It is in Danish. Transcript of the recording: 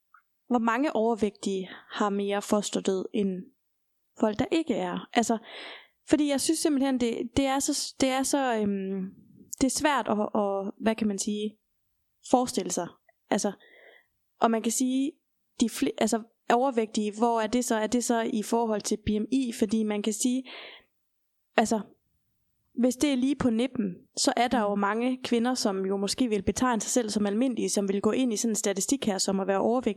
hvor mange overvægtige har mere foster- død, end folk, der ikke er. Altså, fordi jeg synes simpelthen, det, det er så, det, er så, øhm, det er svært at, og, hvad kan man sige, forestille sig. Altså, og man kan sige, de fl- altså, er overvægtige, hvor er det så? Er det så i forhold til BMI? Fordi man kan sige, altså, hvis det er lige på nippen, så er der jo mange kvinder, som jo måske vil betegne sig selv som almindelige, som vil gå ind i sådan en statistik her, som at være